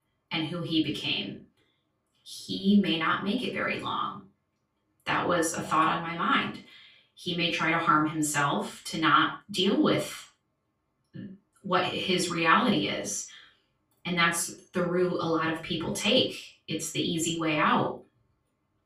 and who he became, he may not make it very long. That was a thought on my mind. He may try to harm himself to not deal with what his reality is. And that's the route a lot of people take. It's the easy way out.